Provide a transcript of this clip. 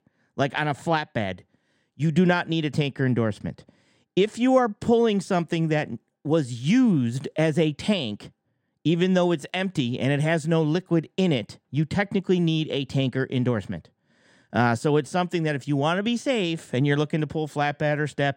Like on a flatbed, you do not need a tanker endorsement. If you are pulling something that was used as a tank, even though it's empty and it has no liquid in it, you technically need a tanker endorsement. Uh, so it's something that, if you want to be safe and you're looking to pull flatbed or step